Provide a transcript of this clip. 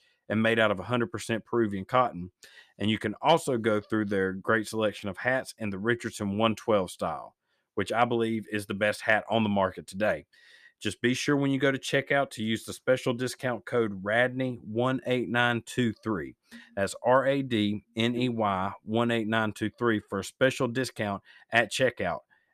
and made out of 100% Peruvian cotton. And you can also go through their great selection of hats in the Richardson 112 style, which I believe is the best hat on the market today. Just be sure when you go to checkout to use the special discount code RADNEY18923. That's R A D N E Y18923 for a special discount at checkout.